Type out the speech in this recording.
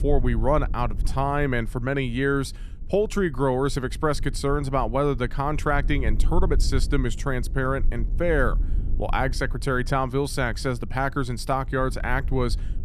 we run out of time. And for many years. Poultry growers have expressed concerns about whether the contracting and tournament system is transparent and fair. While Ag Secretary Tom Vilsack says the Packers and Stockyards Act was